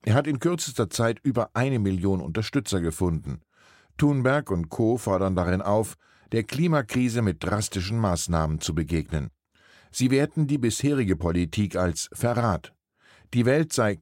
Er hat in kürzester Zeit über eine Million Unterstützer gefunden. Thunberg und Co. fordern darin auf, der Klimakrise mit drastischen Maßnahmen zu begegnen. Sie werten die bisherige Politik als Verrat. Die Welt sei